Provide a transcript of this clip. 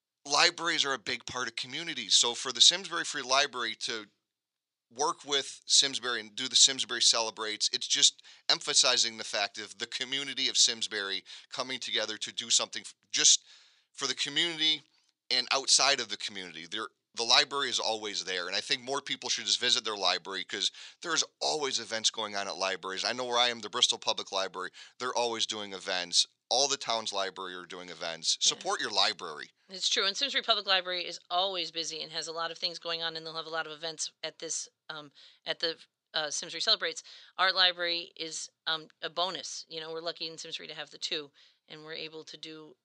libraries are a big part of communities, so for the simsbury free library to work with simsbury and do the simsbury celebrates it's just emphasizing the fact of the community of simsbury coming together to do something just for the community and outside of the community They're, the library is always there, and I think more people should just visit their library because there is always events going on at libraries. I know where I am—the Bristol Public Library. They're always doing events. All the towns' library are doing events. Yes. Support your library. It's true. And Simsbury Public Library is always busy and has a lot of things going on, and they'll have a lot of events at this um, at the uh, Simsbury celebrates. Art library is um, a bonus. You know, we're lucky in Simsbury to have the two, and we're able to do